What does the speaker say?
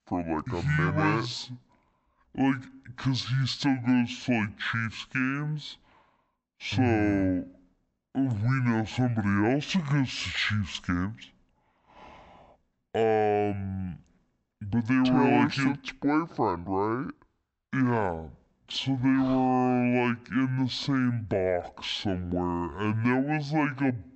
for like a he minute, was, like because he still goes to like Chiefs games, so mm-hmm. we know somebody else who goes to Chiefs games. Um, but they Taylor were like Taylor Swift's it, boyfriend, right? Yeah, so they were like in the same box somewhere, and that was like a